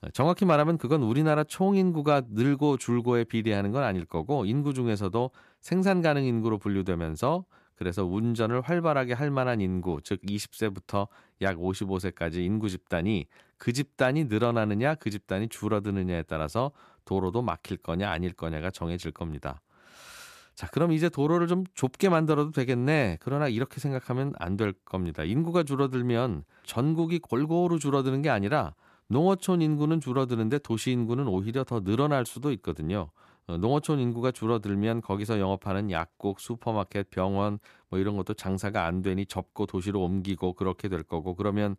정확히 말하면 그건 우리나라 총 인구가 늘고 줄고에 비례하는 건 아닐 거고 인구 중에서도 생산 가능 인구로 분류되면서 그래서 운전을 활발하게 할 만한 인구, 즉 20세부터 약 55세까지 인구 집단이 그 집단이 늘어나느냐, 그 집단이 줄어드느냐에 따라서 도로도 막힐 거냐, 아닐 거냐가 정해질 겁니다. 자, 그럼 이제 도로를 좀 좁게 만들어도 되겠네. 그러나 이렇게 생각하면 안될 겁니다. 인구가 줄어들면 전국이 골고루 줄어드는 게 아니라 농어촌 인구는 줄어드는데 도시 인구는 오히려 더 늘어날 수도 있거든요. 농어촌 인구가 줄어들면 거기서 영업하는 약국, 슈퍼마켓, 병원 뭐 이런 것도 장사가 안 되니 접고 도시로 옮기고 그렇게 될 거고 그러면